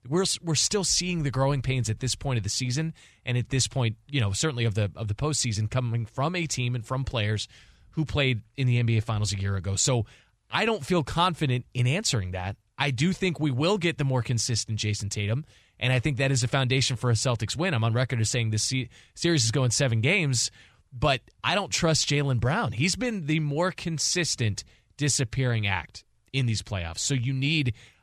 we're we're still seeing the growing pains at this point of the season, and at this point, you know, certainly of the of the postseason coming from a team and from players who played in the NBA Finals a year ago. So I don't feel confident in answering that. I do think we will get the more consistent Jason Tatum, and I think that is a foundation for a Celtics win. I'm on record as saying this series is going seven games. But I don't trust Jalen Brown. He's been the more consistent disappearing act in these playoffs. So you need